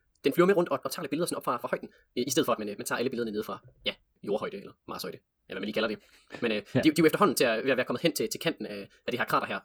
Den flyver med rundt og, og tager lidt billeder sådan op fra, fra, højden, i stedet for, at man, man tager alle billederne ned fra ja, jordhøjde eller Marshøjde. Ja, hvad man lige kalder det. Men øh, ja. de, de er jo efterhånden til at være kommet hen til, til kanten af, af det her krater her,